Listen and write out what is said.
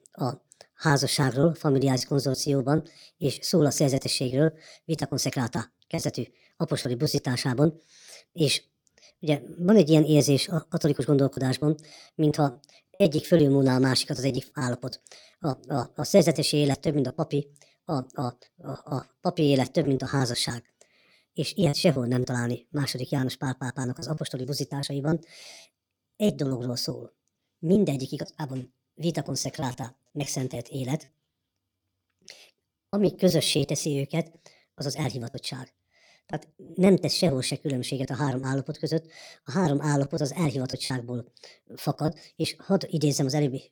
a, házasságról, familiális konzorcióban, és szól a szerzetességről, vita consecrata kezdetű apostoli buzításában, és Ugye van egy ilyen érzés a katolikus gondolkodásban, mintha egyik fölülmúlná a másikat, az egyik állapot. A, a, a szerzetési élet több, mint a papi, a, a, a papi élet több, mint a házasság. És ilyet sehol nem találni második János Pál pápának az apostoli buzításaiban. Egy dologról szól, mindegyik igazából vita megszentett megszentelt élet. Ami közössé teszi őket, az az elhivatottság. Tehát nem tesz sehol se különbséget a három állapot között. A három állapot az elhivatottságból fakad, és hadd idézzem az előbbi